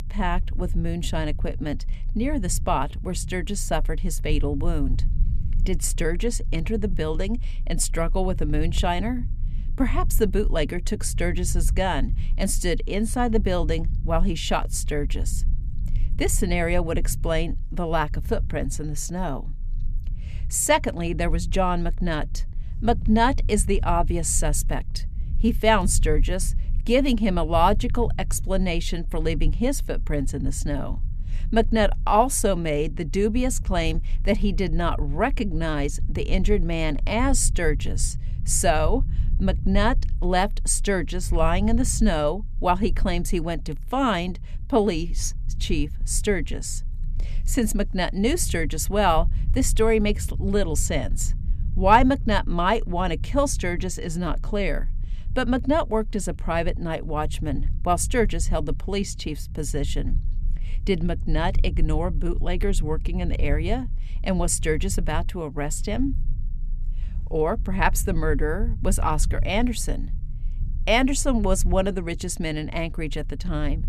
packed with moonshine equipment near the spot where Sturgis suffered his fatal wound. Did Sturgis enter the building and struggle with a moonshiner? Perhaps the bootlegger took Sturgis's gun and stood inside the building while he shot Sturgis. This scenario would explain the lack of footprints in the snow. Secondly, there was John McNutt. McNutt is the obvious suspect. He found Sturgis, giving him a logical explanation for leaving his footprints in the snow. McNutt also made the dubious claim that he did not recognize the injured man as Sturgis. So, McNutt left Sturgis lying in the snow while he claims he went to find Police Chief Sturgis. Since McNutt knew Sturgis well, this story makes little sense. Why McNutt might want to kill Sturgis is not clear, but McNutt worked as a private night watchman while Sturgis held the police chief's position. Did McNutt ignore bootleggers working in the area? And was Sturgis about to arrest him? Or perhaps the murderer was Oscar Anderson? Anderson was one of the richest men in Anchorage at the time,